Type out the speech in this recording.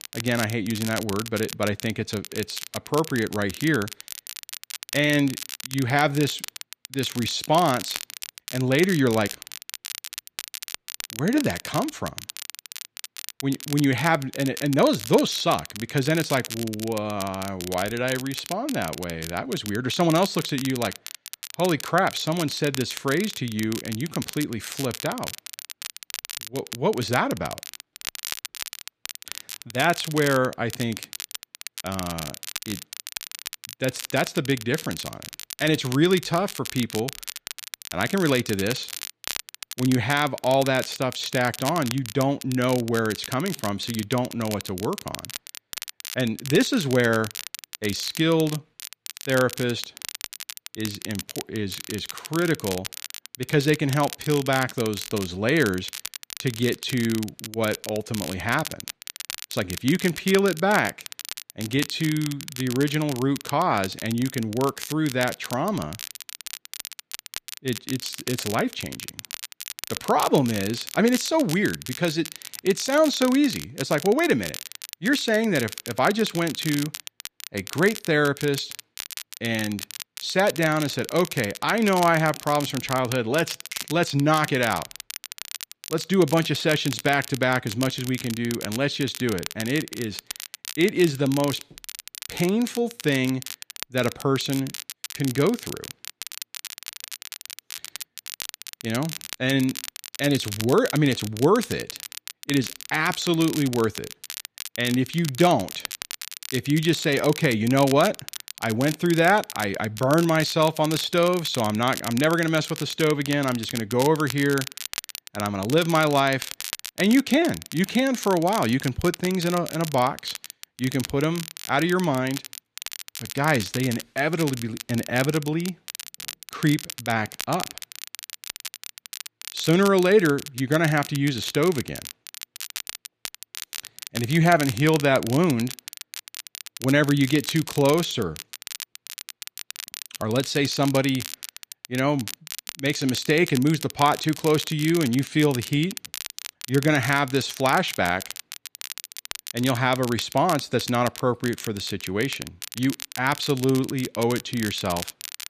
again i hate using that word but it, but i think it's a it's appropriate right here and you have this this response and later you're like where did that come from when, when you have and and those those suck because then it's like wha, why did i respond that way that was weird or someone else looks at you like holy crap someone said this phrase to you and you completely flipped out what what was that about that's where i think uh it that's that's the big difference on it and it's really tough for people and i can relate to this when you have all that stuff stacked on, you don't know where it's coming from, so you don't know what to work on. And this is where a skilled therapist is is is critical because they can help peel back those those layers to get to what ultimately happened. It's like if you can peel it back and get to the original root cause, and you can work through that trauma, it, it's it's life changing. The problem is, I mean, it's so weird because it, it sounds so easy. It's like, well, wait a minute. You're saying that if, if I just went to a great therapist and sat down and said, okay, I know I have problems from childhood, let's, let's knock it out. Let's do a bunch of sessions back to back as much as we can do, and let's just do it. And it is, it is the most painful thing that a person can go through. You know? And and it's worth I mean it's worth it. It is absolutely worth it. And if you don't, if you just say, okay, you know what? I went through that. I, I burned myself on the stove. So I'm not, I'm never gonna mess with the stove again. I'm just gonna go over here and I'm gonna live my life. And you can, you can for a while. You can put things in a in a box, you can put them out of your mind, but guys, they inevitably inevitably creep back up. Sooner or later, you're going to have to use a stove again. And if you haven't healed that wound, whenever you get too close or, or let's say somebody, you know, makes a mistake and moves the pot too close to you and you feel the heat, you're going to have this flashback and you'll have a response that's not appropriate for the situation. You absolutely owe it to yourself